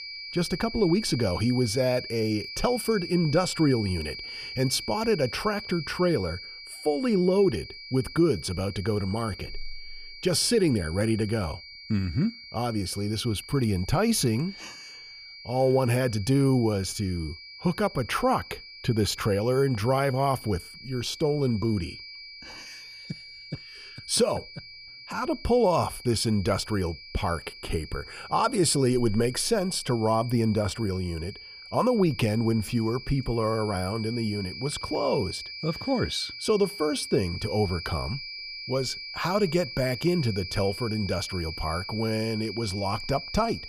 just a couple of weeks ago he was at a telford industrial unit and spotted a tractor trailer fully loaded with goods about to go to market just sitting there ready to go mm-hmm. obviously this was pretty enticing all one had to do was to hook up a truck to this trailer and drive off with your stolen booty so how to pull off this industrial park caper. Obviously, it would make sense to rob the industrial unit on the weekend when fewer people are around and the unit was closed. Of course. So the first thing to overcome was how to get back into the Telford Industrial Park when it was locked up tight.